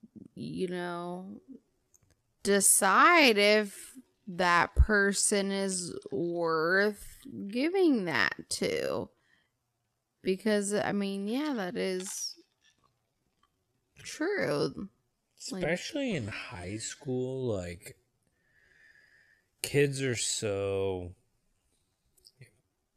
you know, decide if that person is worth giving that to. Because I mean, yeah, that is true. Especially like, in high school, like kids are so